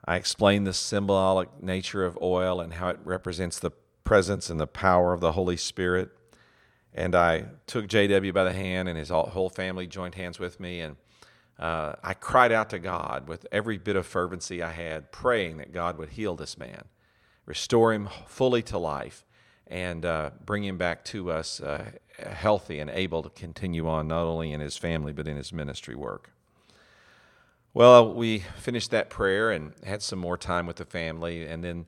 I explained the symbolic nature of oil and how it represents the presence and the power of the Holy Spirit. And I took JW by the hand, and his whole family joined hands with me. And uh, I cried out to God with every bit of fervency I had, praying that God would heal this man, restore him fully to life, and uh, bring him back to us uh, healthy and able to continue on, not only in his family, but in his ministry work. Well, we finished that prayer and had some more time with the family, and then